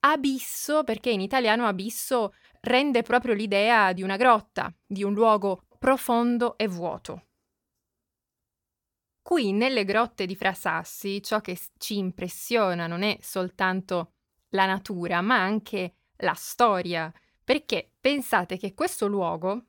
Abisso perché in italiano Abisso rende proprio l'idea di una grotta, di un luogo. Profondo e vuoto. Qui nelle grotte di Frasassi ciò che ci impressiona non è soltanto la natura, ma anche la storia. Perché pensate che questo luogo,